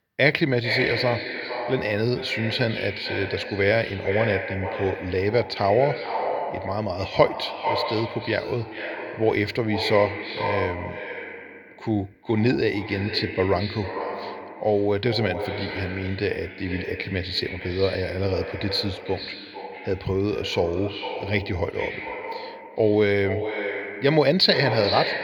akklimatisere sig. Blandt andet synes han, at der skulle være en overnatning på Lava Tower, et meget, meget højt sted på bjerget, hvor efter vi så øh, kunne gå af igen til Barranco. Og det var simpelthen fordi, han mente, at det ville akklimatisere mig bedre, at jeg allerede på det tidspunkt havde prøvet at sove rigtig højt oppe. Og øh, jeg må antage, at han havde ret,